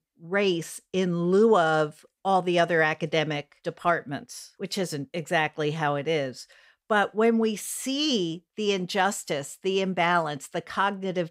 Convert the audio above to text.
Race in lieu of all the other academic departments, which isn't exactly how it is. But when we see the injustice, the imbalance, the